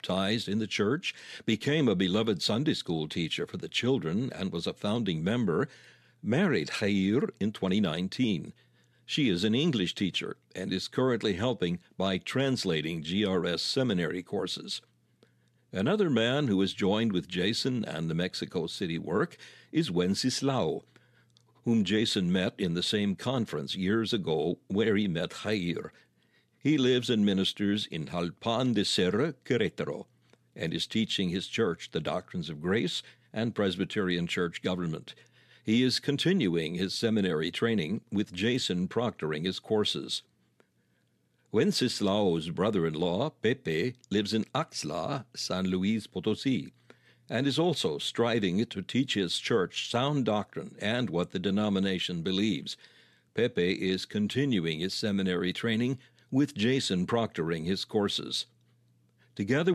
in the church became a beloved sunday school teacher for the children and was a founding member married hayr in 2019 she is an english teacher and is currently helping by translating grs seminary courses Another man who has joined with Jason and the Mexico City work is Wenceslao, whom Jason met in the same conference years ago where he met Jair. He lives and ministers in Halpan de Serra, Querétaro, and is teaching his church the doctrines of grace and Presbyterian church government. He is continuing his seminary training, with Jason proctoring his courses. Wenceslao's brother in law Pepe lives in Axla, San Luis Potosi, and is also striving to teach his church sound doctrine and what the denomination believes. Pepe is continuing his seminary training, with Jason proctoring his courses.